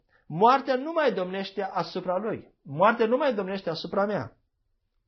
Moartea nu mai domnește asupra lui. Moartea nu mai domnește asupra mea.